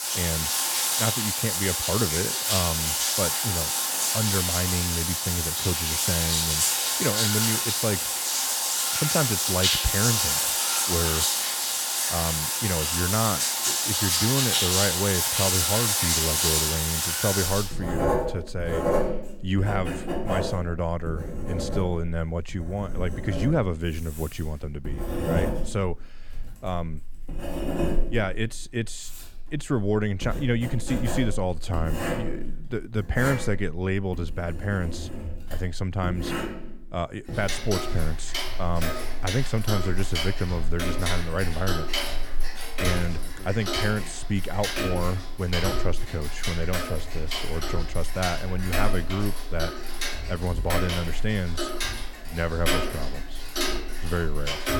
and not that you can't be a part of it um, but you know undermining maybe things that coaches are saying and you know and when you it's like sometimes it's like parenting where um, you know if you're not if you're doing it the right way it's probably hard for you to let go of the reins it's probably hard for you to, to say you have my son or daughter instill in them what you want, like because you have a vision of what you want them to be, right? So, um, yeah, it's it's it's rewarding and you know you can see you see this all the time. You, the The parents that get labeled as bad parents, I think sometimes uh, bad sports parents. Um, I think sometimes they're just a victim of they're just not in the right environment and I, I think parents speak out more when they don't trust the coach when they don't trust this or don't trust that and when you have a group that everyone's bought in and understands you never have those problems it's very rare